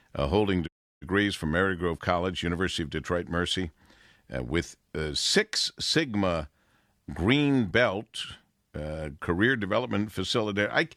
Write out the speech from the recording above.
uh, holding degrees from Mary Grove College, University of Detroit Mercy, uh, with uh, Six Sigma Green Belt uh, Career Development Facility. I